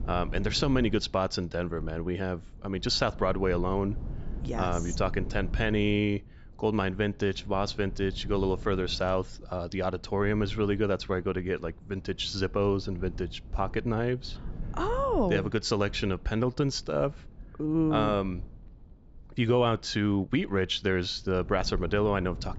and there's so many good spots in Denver, man. We have, I mean, just South Broadway alone. Yeah, um, you're talking Ten Penny, Gold Vintage, Voss Vintage. You go a little further south. Uh, the Auditorium is really good. That's where I go to get like vintage Zippos and vintage pocket knives. Oh, they have a good selection of Pendleton stuff. Ooh. Um, if you go out to Wheat Ridge, there's the Brasser armadillo I know I've